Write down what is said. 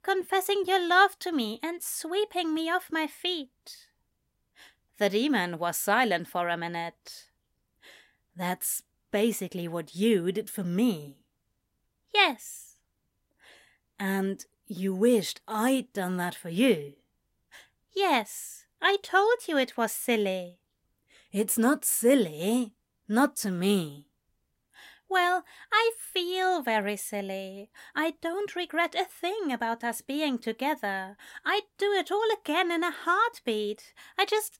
confessing your love to me and sweeping me off my feet. The demon was silent for a minute. That's basically what you did for me. Yes. And you wished I'd done that for you. Yes, I told you it was silly it's not silly not to me well i feel very silly i don't regret a thing about us being together i'd do it all again in a heartbeat i just